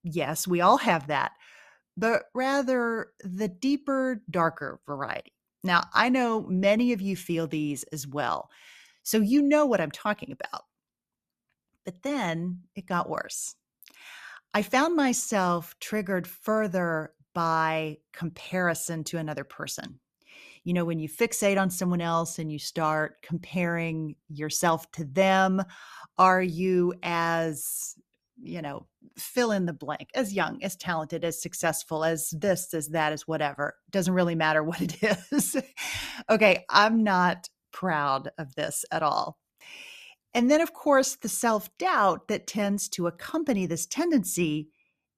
Yes, we all have that, but rather the deeper, darker variety. Now, I know many of you feel these as well. So you know what I'm talking about. But then it got worse. I found myself triggered further by comparison to another person. You know, when you fixate on someone else and you start comparing yourself to them, are you as, you know, fill in the blank, as young, as talented, as successful, as this, as that, as whatever? Doesn't really matter what it is. okay, I'm not proud of this at all. And then, of course, the self doubt that tends to accompany this tendency